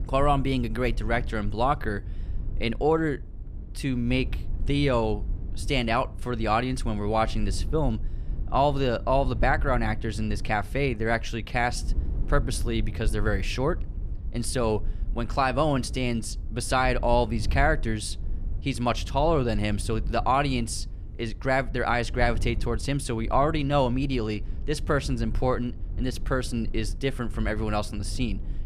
Cuaron being a great director and blocker, in order to make Theo stand out for the audience when we're watching this film all the all the background actors in this cafe they're actually cast purposely because they're very short and so when Clive Owen stands beside all these characters he's much taller than him so the audience is grab their eyes gravitate towards him so we already know immediately this person's important and this person is different from everyone else on the scene